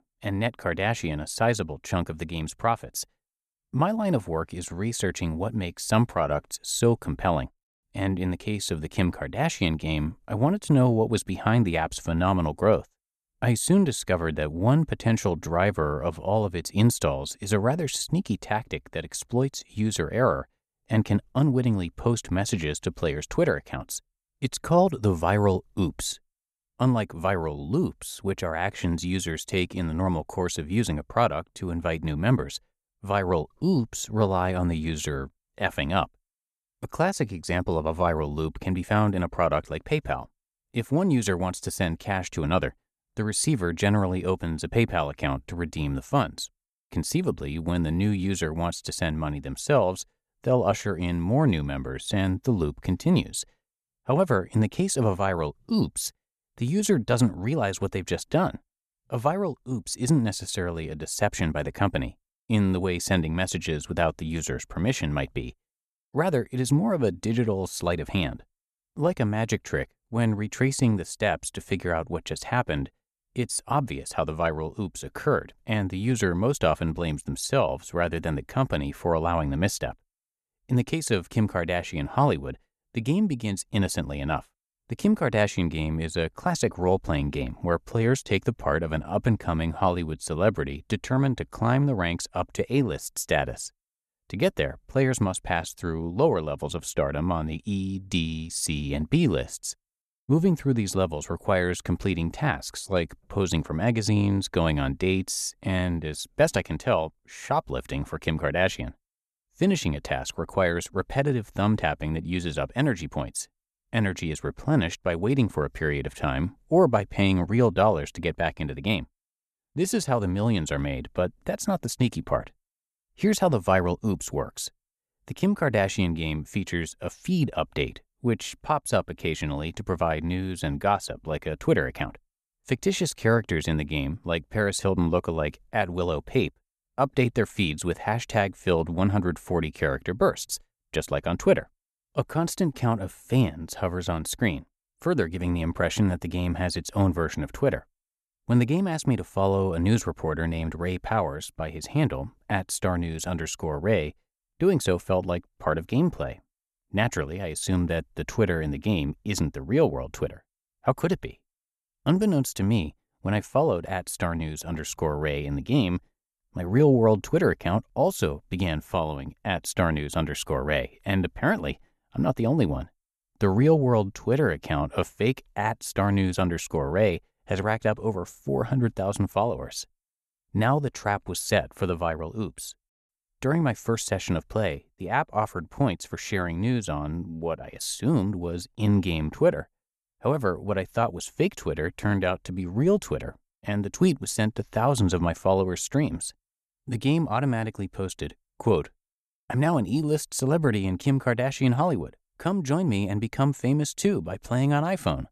and net Kardashian a sizable chunk of the game's profits. My line of work is researching what makes some products so compelling. And in the case of the Kim Kardashian game, I wanted to know what was behind the app's phenomenal growth. I soon discovered that one potential driver of all of its installs is a rather sneaky tactic that exploits user error and can unwittingly post messages to players' Twitter accounts. It's called the viral oops. Unlike viral loops, which are actions users take in the normal course of using a product to invite new members, Viral oops rely on the user effing up. A classic example of a viral loop can be found in a product like PayPal. If one user wants to send cash to another, the receiver generally opens a PayPal account to redeem the funds. Conceivably, when the new user wants to send money themselves, they'll usher in more new members and the loop continues. However, in the case of a viral oops, the user doesn't realize what they've just done. A viral oops isn't necessarily a deception by the company. In the way sending messages without the user's permission might be. Rather, it is more of a digital sleight of hand. Like a magic trick, when retracing the steps to figure out what just happened, it's obvious how the viral oops occurred, and the user most often blames themselves rather than the company for allowing the misstep. In the case of Kim Kardashian Hollywood, the game begins innocently enough. The Kim Kardashian game is a classic role playing game where players take the part of an up and coming Hollywood celebrity determined to climb the ranks up to A list status. To get there, players must pass through lower levels of stardom on the E, D, C and B lists. Moving through these levels requires completing tasks like posing for magazines, going on dates and, as best I can tell, shoplifting for Kim Kardashian. Finishing a task requires repetitive thumb tapping that uses up energy points. Energy is replenished by waiting for a period of time or by paying real dollars to get back into the game. This is how the millions are made, but that's not the sneaky part. Here's how the viral oops works The Kim Kardashian game features a feed update, which pops up occasionally to provide news and gossip like a Twitter account. Fictitious characters in the game, like Paris Hilton lookalike Ad Willow Pape, update their feeds with hashtag filled 140 character bursts, just like on Twitter a constant count of fans hovers on screen further giving the impression that the game has its own version of twitter when the game asked me to follow a news reporter named ray powers by his handle at starnews underscore ray doing so felt like part of gameplay naturally i assumed that the twitter in the game isn't the real world twitter how could it be unbeknownst to me when i followed at starnews underscore ray in the game my real world twitter account also began following at starnews underscore ray and apparently I'm not the only one. The real world Twitter account of fake at starnews underscore ray has racked up over 400,000 followers. Now the trap was set for the viral oops. During my first session of play, the app offered points for sharing news on what I assumed was in game Twitter. However, what I thought was fake Twitter turned out to be real Twitter, and the tweet was sent to thousands of my followers' streams. The game automatically posted, quote, I'm now an E-List celebrity in Kim Kardashian Hollywood. Come join me and become famous, too, by playing on iPhone."